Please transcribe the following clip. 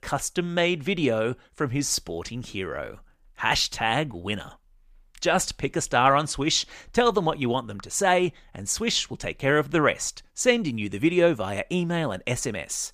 custom made video from his sporting hero. Hashtag winner. Just pick a star on Swish, tell them what you want them to say, and Swish will take care of the rest, sending you the video via email and SMS.